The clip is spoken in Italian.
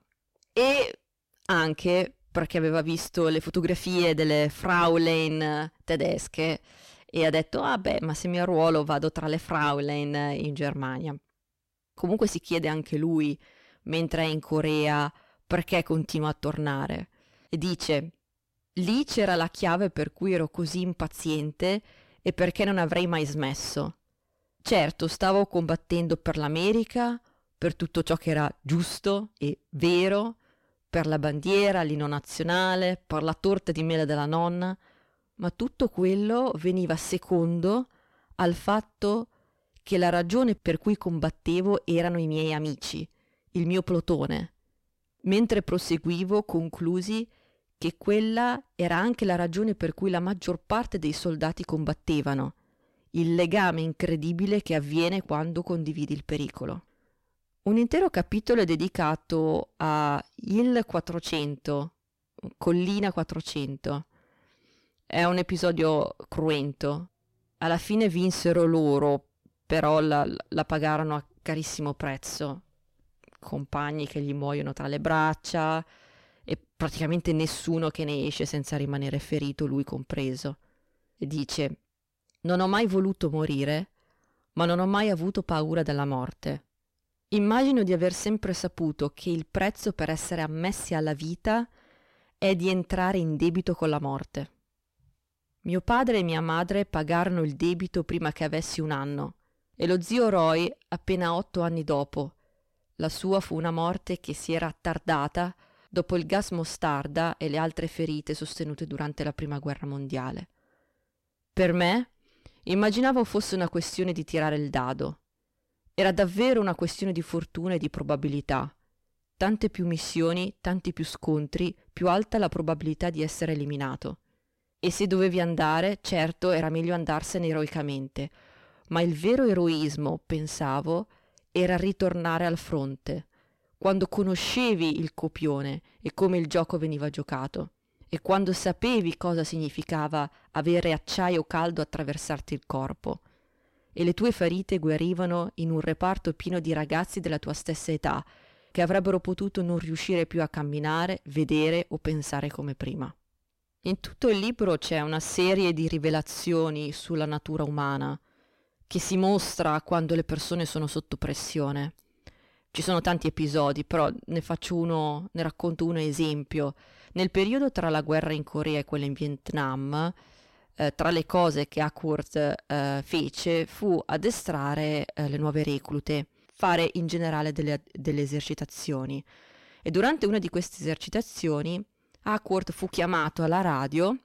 e anche perché aveva visto le fotografie delle fraulein tedesche e ha detto: Vabbè, ah ma se mi ruolo vado tra le Fraulein in Germania. Comunque si chiede anche lui mentre è in Corea perché continua a tornare. E dice: Lì c'era la chiave per cui ero così impaziente e perché non avrei mai smesso. Certo stavo combattendo per l'America per tutto ciò che era giusto e vero. Per la bandiera, l'ino nazionale, per la torta di mela della nonna, ma tutto quello veniva secondo al fatto che la ragione per cui combattevo erano i miei amici, il mio plotone. Mentre proseguivo, conclusi che quella era anche la ragione per cui la maggior parte dei soldati combattevano, il legame incredibile che avviene quando condividi il pericolo. Un intero capitolo è dedicato a Il 400, Collina 400. È un episodio cruento. Alla fine vinsero loro, però la, la pagarono a carissimo prezzo. Compagni che gli muoiono tra le braccia, e praticamente nessuno che ne esce senza rimanere ferito, lui compreso. E dice: Non ho mai voluto morire, ma non ho mai avuto paura della morte. Immagino di aver sempre saputo che il prezzo per essere ammessi alla vita è di entrare in debito con la morte. Mio padre e mia madre pagarono il debito prima che avessi un anno, e lo zio Roy appena otto anni dopo. La sua fu una morte che si era attardata dopo il gas mostarda e le altre ferite sostenute durante la Prima guerra mondiale. Per me, immaginavo fosse una questione di tirare il dado. Era davvero una questione di fortuna e di probabilità. Tante più missioni, tanti più scontri, più alta la probabilità di essere eliminato. E se dovevi andare, certo era meglio andarsene eroicamente. Ma il vero eroismo, pensavo, era ritornare al fronte, quando conoscevi il copione e come il gioco veniva giocato, e quando sapevi cosa significava avere acciaio caldo attraversarti il corpo. E le tue ferite guarivano in un reparto pieno di ragazzi della tua stessa età, che avrebbero potuto non riuscire più a camminare, vedere o pensare come prima. In tutto il libro c'è una serie di rivelazioni sulla natura umana, che si mostra quando le persone sono sotto pressione. Ci sono tanti episodi, però ne faccio uno, ne racconto uno esempio. Nel periodo tra la guerra in Corea e quella in Vietnam. Uh, tra le cose che Ackworth uh, fece fu addestrare uh, le nuove reclute, fare in generale delle, delle esercitazioni. E durante una di queste esercitazioni Ackworth fu chiamato alla radio